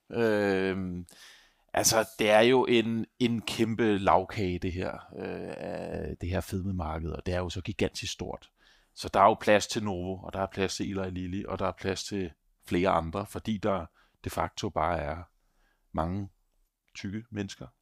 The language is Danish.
altså, det er jo en, en kæmpe lavkage, det her, øh, det her fedme marked, og det er jo så gigantisk stort. Så der er jo plads til Novo, og der er plads til Eli Lili, og der er plads til flere andre, fordi der de facto bare er mange tykke mennesker,